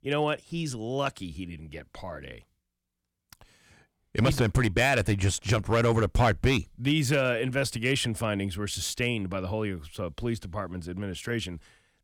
You know what? He's lucky he didn't get part A. It He's, must have been pretty bad if they just jumped right over to part B. These uh, investigation findings were sustained by the Holyoke Police Department's administration.